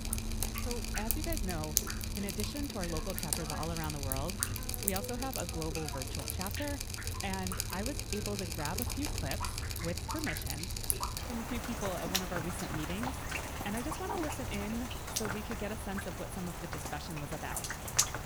So as you guys know, in addition to our local chapters all around the world, we also have a global virtual chapter, and I was able to grab a few clips with permission from a few people at one of our recent meetings, and I just want to listen in so we could get a sense of what some of the discussion was about.